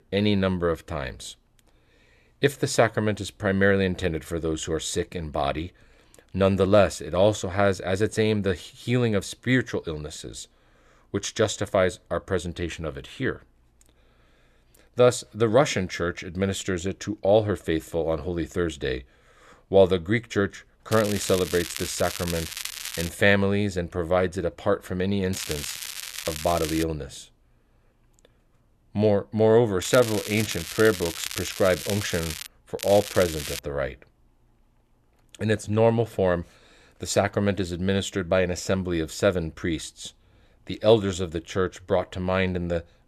any number of times if the sacrament is primarily intended for those who are sick in body nonetheless it also has as its aim the healing of spiritual illnesses which justifies our presentation of it here Thus, the Russian Church administers it to all her faithful on Holy Thursday, while the Greek Church currently celebrates this sacrament in families and provides it apart from any instance of bodily illness. More, moreover, several ancient prayer books prescribe unction for all present at the rite. In its normal form, the sacrament is administered by an assembly of seven priests, the elders of the Church brought to mind in the